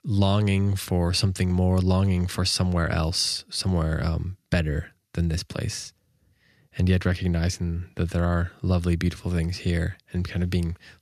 longing for something more longing for somewhere else somewhere um, better than this place and yet recognizing that there are lovely beautiful things here and kind of being